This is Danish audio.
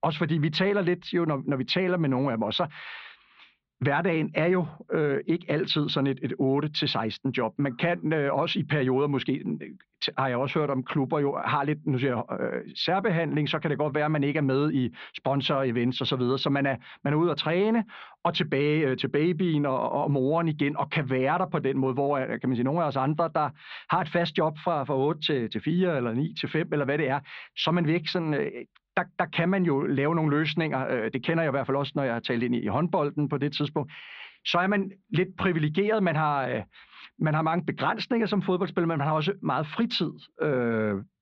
Også fordi vi taler lidt, jo når, når vi taler med nogle af os, så hverdagen er jo øh, ikke altid sådan et, et 8-16 job. Man kan øh, også i perioder måske har jeg også hørt om klubber jo har lidt, nu siger jeg, øh, særbehandling, så kan det godt være, at man ikke er med i sponsor-events og så videre så man er, man er ude og træne og tilbage øh, til babyen og, og moren igen, og kan være der på den måde, hvor nogle af os andre, der har et fast job fra, fra 8 til, til 4 eller 9 til 5, eller hvad det er, så er man væk. Øh, der, der kan man jo lave nogle løsninger. Øh, det kender jeg i hvert fald også, når jeg har talt ind i, i håndbolden på det tidspunkt. Så er man lidt privilegeret, man har... Øh, man har mange begrænsninger som fodboldspiller, men man har også meget fri tid